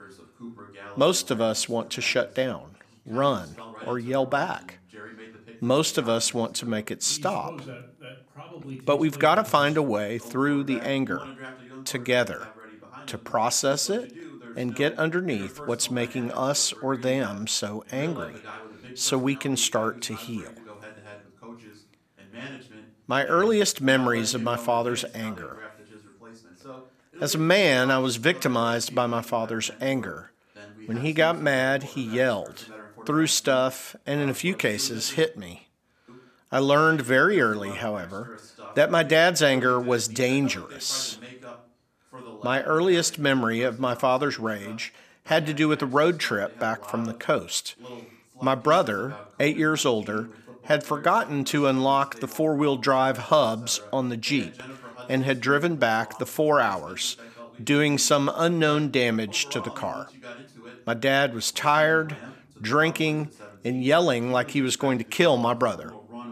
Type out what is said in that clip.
Most of us want to shut down, run, or yell back. Most of us want to make it stop. But we've got to find a way through the anger together to process it and get underneath what's making us or them so angry so we can start to heal. My earliest memories of my father's anger. As a man, I was victimized by my father's anger. When he got mad, he yelled, threw stuff, and in a few cases hit me. I learned very early, however. That my dad's anger was dangerous. My earliest memory of my father's rage had to do with a road trip back from the coast. My brother, eight years older, had forgotten to unlock the four wheel drive hubs on the Jeep and had driven back the four hours, doing some unknown damage to the car. My dad was tired, drinking, and yelling like he was going to kill my brother.